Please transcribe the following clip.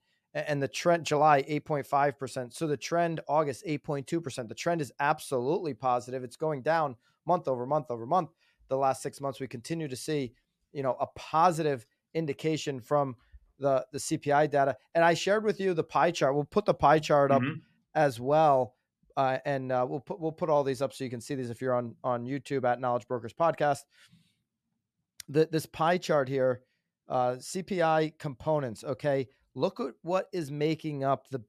And the trend, July eight point five percent. So the trend, August eight point two percent. The trend is absolutely positive. It's going down month over month over month. The last six months, we continue to see, you know, a positive indication from the, the CPI data. And I shared with you the pie chart. We'll put the pie chart up mm-hmm. as well, uh, and uh, we'll put we'll put all these up so you can see these if you're on, on YouTube at Knowledge Brokers Podcast. The this pie chart here, uh, CPI components. Okay. Look at what is making up the